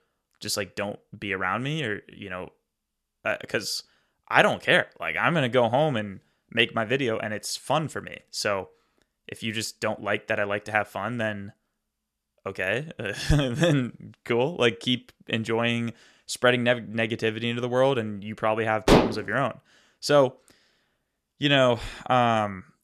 just like don't be around me or you know uh, cuz i don't care like i'm going to go home and make my video and it's fun for me. So, if you just don't like that I like to have fun, then okay. then cool. Like keep enjoying spreading ne- negativity into the world and you probably have problems of your own. So, you know, um